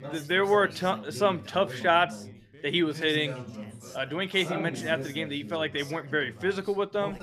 th- there were t- some tough shots that he was hitting. Uh, Dwayne Casey mentioned after the game that he felt like they weren't very physical with them.